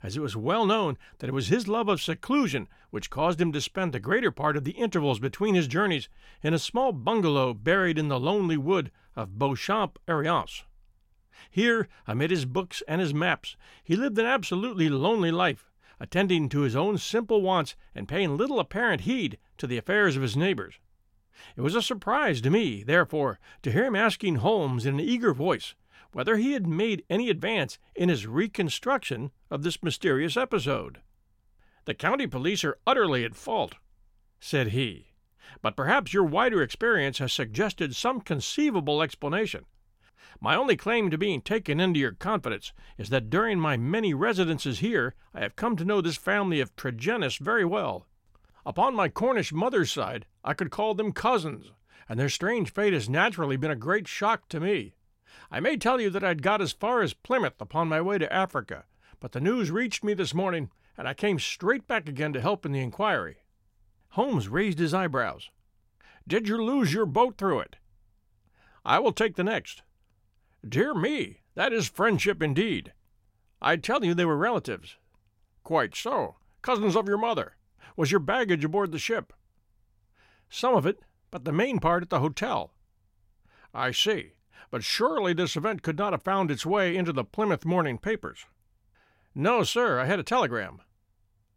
as it was well known that it was his love of seclusion which caused him to spend the greater part of the intervals between his journeys in a small bungalow buried in the lonely wood of Beauchamp Arriance. Here, amid his books and his maps, he lived an absolutely lonely life, attending to his own simple wants and paying little apparent heed to the affairs of his neighbors. It was a surprise to me, therefore, to hear him asking Holmes in an eager voice, whether he had made any advance in his reconstruction of this mysterious episode the county police are utterly at fault said he but perhaps your wider experience has suggested some conceivable explanation. my only claim to being taken into your confidence is that during my many residences here i have come to know this family of progenitors very well upon my cornish mother's side i could call them cousins and their strange fate has naturally been a great shock to me. I may tell you that I'd got as far as Plymouth upon my way to Africa, but the news reached me this morning, and I came straight back again to help in the inquiry. Holmes raised his eyebrows. Did you lose your boat through it? I will take the next. Dear me, that is friendship indeed. I tell you, they were relatives. Quite so, cousins of your mother. Was your baggage aboard the ship? Some of it, but the main part at the hotel. I see. But surely this event could not have found its way into the Plymouth morning papers. No, sir. I had a telegram.